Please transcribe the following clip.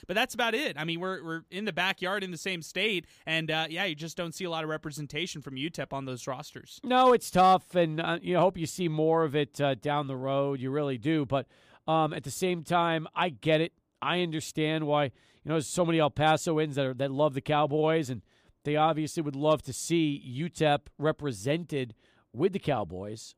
but that's about it. I mean, we're, we're in the backyard in the same state, and uh, yeah, you just don't see a lot of representation from UTEP on those rosters. No, it's tough, and uh, you know, hope you see more of it uh, down the road. You really do, but um, at the same time, I get it. I understand why you know there's so many El Paso wins that are, that love the Cowboys and they obviously would love to see UTEP represented with the Cowboys.